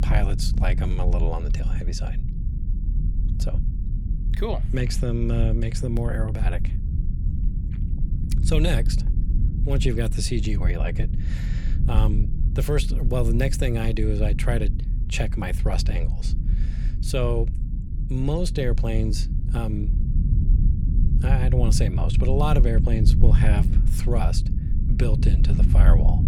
pilots like them a little on the tail heavy side. So, cool makes them uh, makes them more aerobatic. So next, once you've got the CG where you like it, um, the first well the next thing I do is I try to check my thrust angles. So most airplanes. Um, I don't want to say most, but a lot of airplanes will have thrust built into the firewall,